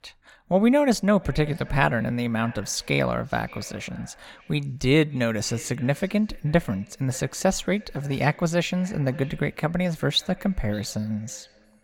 while we noticed no particular pattern in the amount of scalar of acquisitions we did notice a significant difference in the success rate of the acquisitions in the good to great companies versus the comparisons